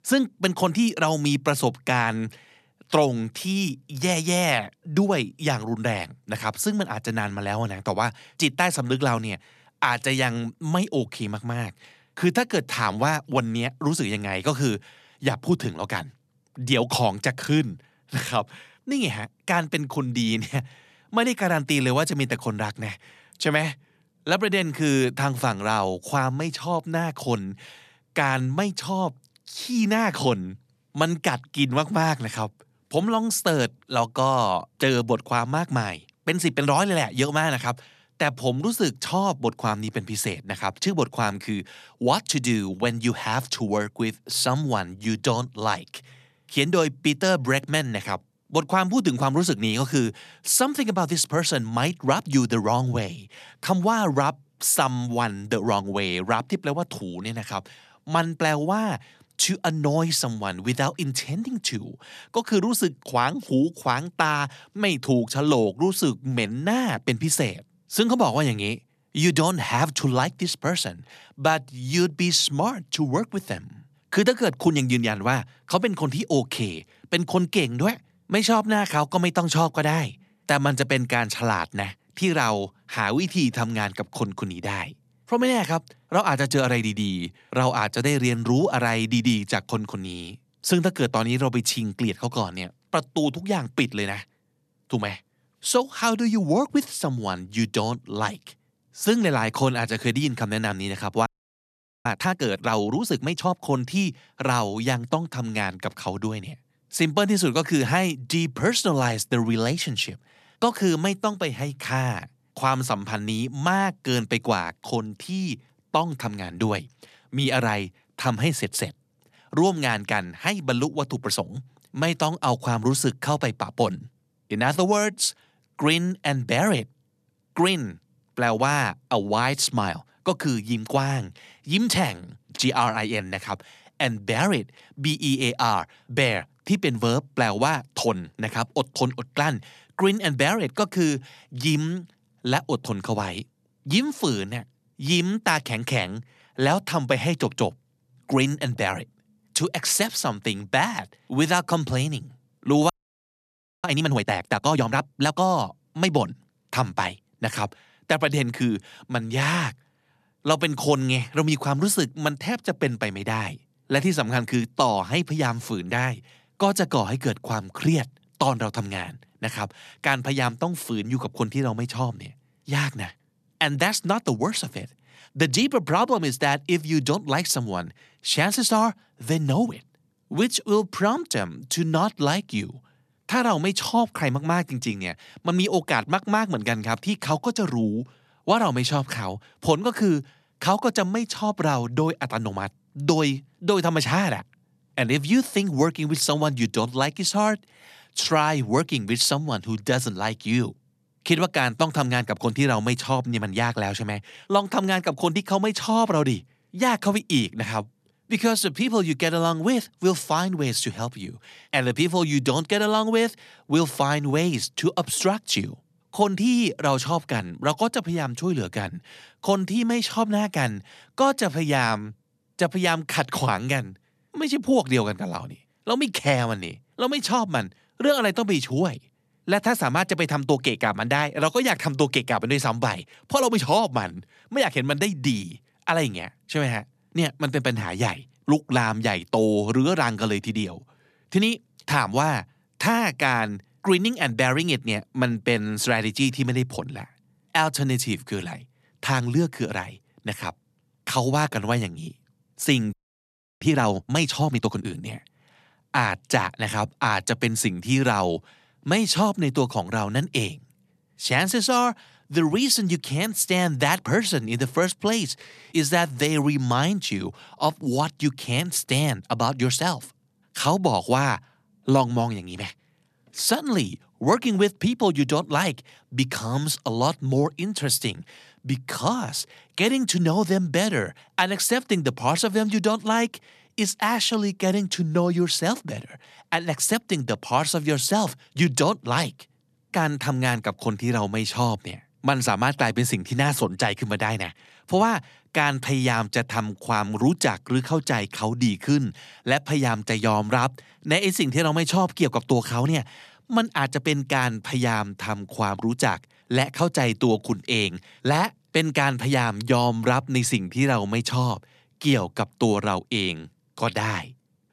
ซึ่งเป็นคนที่เรามีประสบการณ์ตรงที่แย่ๆด้วยอย่างรุนแรงนะครับซึ่งมันอาจจะนานมาแล้วนะแต่ว่าจิตใต้สำนึกเราเนี่ยอาจจะยังไม่โอเคมากๆคือถ้าเกิดถามว่าวันนี้รู้สึกยังไงก็คืออย่าพูดถึงแล้วกันเดี๋ยวของจะขึ้นนะครับนี่ฮะการเป็นคนดีเนี่ยไม่ได้การันตีเลยว่าจะมีแต่คนรักนะใช่ไหมแล้วประเด็นคือทางฝั่งเราความไม่ชอบหน้าคนการไม่ชอบขี้หน้าคนมันกัดกินมากๆนะครับผมลองเสิร์ชแล้วก็เจอบทความมากมายเป็นสิบเป็นร้อยเลยแหละเยอะมากนะครับแต่ผมรู้สึกชอบบทความนี้เป็นพิเศษนะครับชื่อบทความคือ what to do when you have to work with someone you don't like เขียนโดยปีเตอร์เบร็กแมนนะครับบทความพูดถึงความรู้สึกนี้ก็คือ something about this person might rub you the wrong way คำว่ารับ someone the wrong way รับที่แปลว่าถูเนี่ยนะครับมันแปลว่า to annoy someone without intending to ก็คือรู้สึกขวางหูขวางตาไม่ถูกฉลกรู้สึกเหม็นหน้าเป็นพิเศษซึ่งเขาบอกว่าอย่างนี้ you don't have to like this person but you'd be smart to work with them คือถ้าเกิดคุณยังยืนยันว่าเขาเป็นคนที่โอเคเป็นคนเก่งด้วยไม่ชอบหน้าเขาก็ไม่ต้องชอบก็ได้แต่มันจะเป็นการฉลาดนะที่เราหาวิธีทํางานกับคนคนนี้ได้เพราะไม่แน่ครับเราอาจจะเจออะไรดีๆเราอาจจะได้เรียนรู้อะไรดีๆจากคนคนนี้ซึ่งถ้าเกิดตอนนี้เราไปชิงเกลียดเขาก่อนเนี่ยประตูทุกอย่างปิดเลยนะถูกไหม so how do you work with someone you don't like ซึ่งหลายๆคนอาจจะเคยได้ยินคำแนะนำนี้นะครับว่าถ้าเกิดเรารู้สึกไม่ชอบคนที่เรายังต้องทำงานกับเขาด้วยเนี่ยสิมเพิลที่สุดก็คือให้ depersonalize the relationship ก็คือไม่ต้องไปให้ค่าความสัมพันธ์นี้มากเกินไปกว่าคนที่ต้องทำงานด้วยมีอะไรทำให้เสร็จๆร่วมงานกันให้บรรลุวัตถุประสงค์ไม่ต้องเอาความรู้สึกเข้าไปปะปน in other words grin and bear it grin แปลว่า a wide smile ก็คือยิ้มกว้างยิ้มแข่ง grin นะครับ and bear it b e a r bear ที่เป็น verb แปลว่า ทนนะครับอดทนอดกลัน้น grin and bear it ก็คือยิ้มและอดทนเขาไว้ยิ้มฝืนน่ยยิ้มตาแข็งแข็งแล้วทำไปให้จบจบ grin and bear it to accept something bad without complaining รู้ว่าไอ้นี่มันห่วยแตกแต่ก็ยอมรับแล้วก็ไม่บ่นทำไปนะครับแต่ประเด็นค like ือมันยากเราเป็นคนไงเรามีความรู้สึกมันแทบจะเป็นไปไม่ได้และที่สําคัญคือต่อให้พยายามฝืนได้ก็จะก่อให้เกิดความเครียดตอนเราทํางานนะครับการพยายามต้องฝืนอยู่กับคนที่เราไม่ชอบเนี่ยยากนะ and that's not the worst of it the deeper problem is that if you don't like someone chances are they know it which will prompt them to not like you ถ้าเราไม่ชอบใครมากๆจริงๆเนี่ยมันมีโอกาสมากๆเหมือนกันครับที่เขาก็จะรู้ว่าเราไม่ชอบเขาผลก็คือเขาก็จะไม่ชอบเราโดยอัตโนมัติโดยโดยธรรมชาติอะ And if you think working with someone you don't like is hard try working with someone who doesn't like you คิดว่าการต้องทำงานกับคนที่เราไม่ชอบนี่มันยากแล้วใช่ไหมลองทำงานกับคนที่เขาไม่ชอบเราดิยากเขกวปอีกนะครับ Because obstruct the people you get along with will find ways help you. And the people you get along with will find ways and along ways you you you to don't to find find will will get with with you คนที่เราชอบกันเราก็จะพยายามช่วยเหลือกันคนที่ไม่ชอบหน้ากันก็จะพยายามจะพยายามขัดขวางกันไม่ใช่พวกเดียวกันกับเรานี่เราไม่แคร์มันนี่เราไม่ชอบมันเรื่องอะไรต้องไปช่วยและถ้าสามารถจะไปทําตัวเกะกะมันได้เราก็อยากทําตัวเกะกะมันด้วยซ้ำไปเพราะเราไม่ชอบมันไม่อยากเห็นมันได้ดีอะไรเงี้ยใช่ไหมฮะเนี่ยมันเป็นปัญหาใหญ่ลุกลามใหญ่โตเรือ้อรังกันเลยทีเดียวทีนี้ถามว่าถ้าการ r r e n n n g and b e a r i n g it เนี่ยมันเป็น s t r ATEGY ที่ไม่ได้ผลแล้ว Alternative คืออะไรทางเลือกคืออะไรนะครับเขาว่ากันว่ายอย่างนี้สิ่งที่เราไม่ชอบในตัวคนอื่นเนี่ยอาจจะนะครับอาจจะเป็นสิ่งที่เราไม่ชอบในตัวของเรานั่นเอง c h ANCES ARE The reason you can't stand that person in the first place is that they remind you of what you can't stand about yourself. Suddenly, working with people you don't like becomes a lot more interesting because getting to know them better and accepting the parts of them you don't like is actually getting to know yourself better and accepting the parts of yourself you don't like. มันสามารถกลายเป็นสิ่งที่น่าสนใจขึ้นมาได้เนะเพราะว่าการพยายามจะทําความรู้จักหรือเข้าใจเขาดีขึ้นและพยายามจะยอมรับในไอ้สิ่งที่เราไม่ชอบเกี่ยวกับตัวเขาเนี่ยมันอาจจะเป็นการพยายามทําความรู้จักและเข้าใจตัวคุณเองและเป็นการพยายามยอมรับในสิ่งที่เราไม่ชอบเกี่ยวกับตัวเราเองก็ไ